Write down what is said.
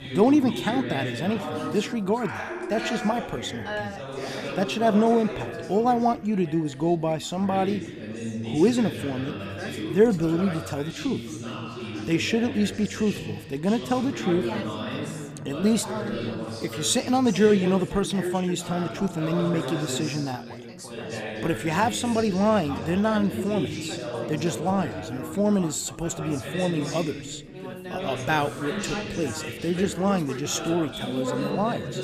don't even count that as anything. Disregard that. That's just my personal opinion. That should have no impact. All I want you to do is go by somebody who is an informant, their ability to tell the truth. They should at least be truthful. If they're gonna tell the truth, at least if you're sitting on the jury, you know the person in front of you is telling the truth, and then you make your decision that way. But if you have somebody lying, they're not informants, they're just liars. An informant is supposed to be informing others uh, about what took place. If they're just lying, they're just storytellers and they're liars.